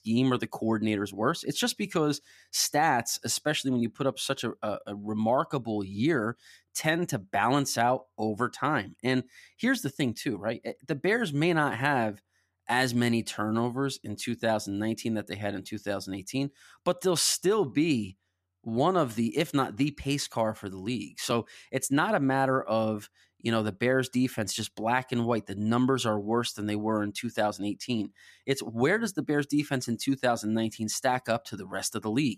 or the coordinator is worse. It's just because stats, especially when you put up such a, a remarkable year, tend to balance out over time. And here's the thing, too, right? The Bears may not have as many turnovers in 2019 that they had in 2018, but they'll still be one of the if not the pace car for the league. So it's not a matter of, you know, the Bears defense just black and white. The numbers are worse than they were in 2018. It's where does the Bears defense in 2019 stack up to the rest of the